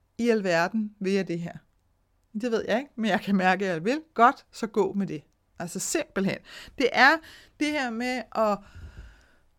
i alverden vil jeg det her? Det ved jeg ikke, men jeg kan mærke, at jeg vil godt, så gå med det. Altså simpelthen. Det er det her med at,